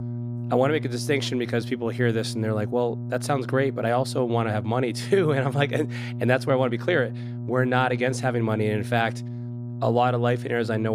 I want to make a distinction because people hear this and they're like, well, that sounds great, but I also want to have money too. And I'm like, and that's where I want to be clear. We're not against having money. And in fact, a lot of life in errors, I know